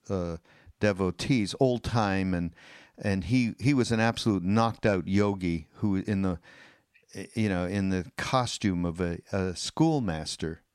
uh, devotees, old time and and he, he was an absolute knocked out yogi who in the you know in the costume of a, a schoolmaster